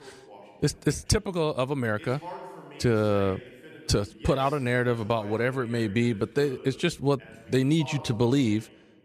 it's, it's typical of america to to put out a narrative about whatever it may be but they it's just what they need you to believe